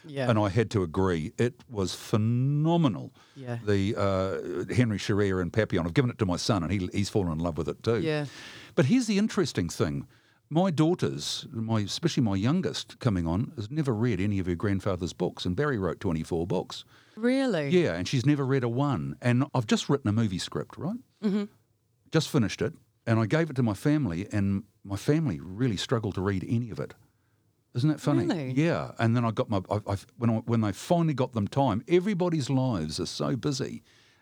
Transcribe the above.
and I had to agree it was phenomenal. Yeah, the uh, Henry Sharer and Papillon. I've given it to my son, and he he's fallen in love with it too. Yeah, but here's the interesting thing. My daughters, my, especially my youngest coming on, has never read any of her grandfather's books. And Barry wrote 24 books. Really? Yeah. And she's never read a one. And I've just written a movie script, right? hmm Just finished it. And I gave it to my family. And my family really struggled to read any of it. Isn't that funny? Really? Yeah. And then I got my, I, I, when they I, when I finally got them time, everybody's lives are so busy